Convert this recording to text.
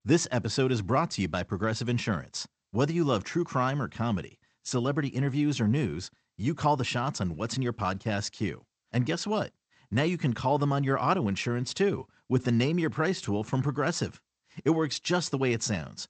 This episode is brought to you by Progressive Insurance. Whether you love true crime or comedy, celebrity interviews or news, you call the shots on what's in your podcast queue. And guess what? Now you can call them on your auto insurance too with the Name Your Price tool from Progressive. It works just the way it sounds.